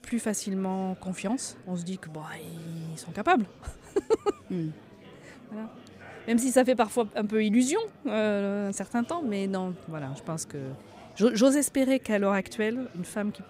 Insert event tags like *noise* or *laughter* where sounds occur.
plus facilement confiance. On se dit qu'ils bon, sont capables. Mmh. *laughs* voilà même si ça fait parfois un peu illusion euh, un certain temps, mais non, voilà, je pense que j'ose espérer qu'à l'heure actuelle, une femme qui